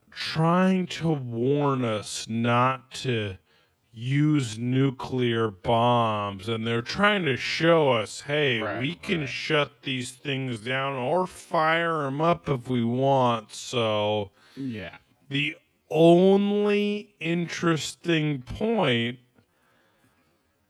trying to warn us not to. Use nuclear bombs, and they're trying to show us, hey, right, we can right. shut these things down or fire them up if we want. So, yeah, the only interesting point